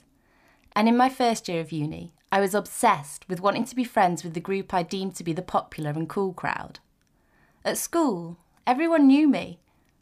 And in my first year of uni, I was obsessed with wanting to be friends with the group I deemed to be the popular and cool crowd. At school, everyone knew me,